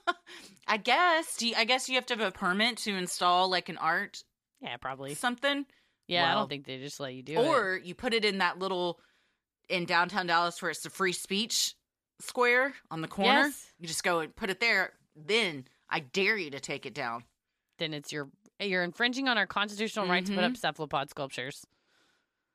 i guess do you, i guess you have to have a permit to install like an art yeah, probably. Something. Yeah, well, I don't think they just let you do or it. Or you put it in that little in downtown Dallas where it's the free speech square on the corner. Yes. You just go and put it there, then I dare you to take it down. Then it's your you're infringing on our constitutional mm-hmm. right to put up cephalopod sculptures.